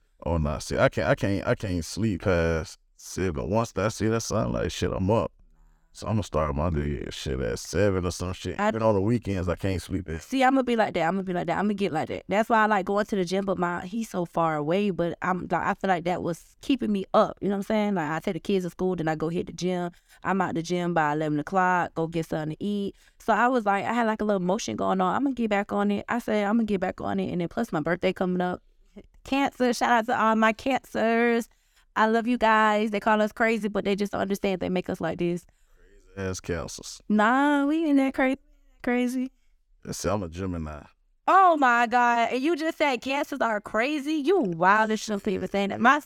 oh my see nice. i can't i can't i can't sleep past See, but Once I see that sunlight, like, shit, I'm up. So I'm gonna start my day, shit, at seven or some shit. I, and all the weekends, I can't sleep at. See, I'm gonna be like that. I'm gonna be like that. I'm gonna get like that. That's why I like going to the gym. But my he's so far away. But I'm I feel like that was keeping me up. You know what I'm saying? Like I take the kids to school, then I go hit the gym. I'm out the gym by eleven o'clock. Go get something to eat. So I was like, I had like a little motion going on. I'm gonna get back on it. I said, I'm gonna get back on it. And then plus my birthday coming up, cancer. Shout out to all my cancers. I love you guys they call us crazy but they just don't understand they make us like this' Crazy ass cancers. nah we ain't that crazy crazy am a Gemini oh my God and you just said cancers are crazy you wildish even saying that my